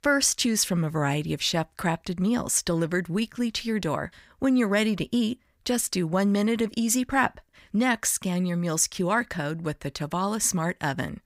First, choose from a variety of chef crafted meals delivered weekly to your door. When you're ready to eat, just do one minute of easy prep. Next, scan your meal's QR code with the Tavala Smart Oven.